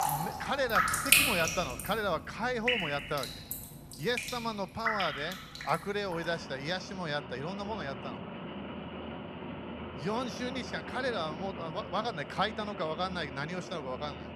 彼らは奇跡もやったの彼らは解放もやったわけイエス様のパワーで悪霊を追い出した癒しもやったいろんなものをやったの40日間彼らはもう分かんない書いたのか分かんない何をしたのか分かんない